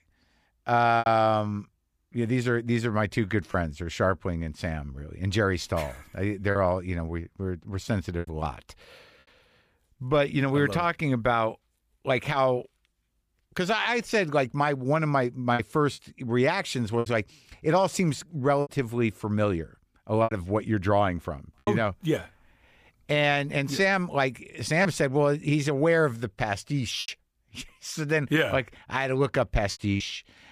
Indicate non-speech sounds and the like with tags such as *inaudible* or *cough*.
Um, yeah, these are these are my two good friends are Sharpling and Sam, really, and Jerry Stahl. *laughs* I, they're all, you know, we, we're, we're sensitive a lot. But, you know, I we were talking it. about, like, how. 'Cause I, I said like my one of my, my first reactions was like it all seems relatively familiar, a lot of what you're drawing from. Oh, you know? Yeah. And and yeah. Sam like Sam said, Well he's aware of the pastiche. *laughs* so then yeah. like I had to look up pastiche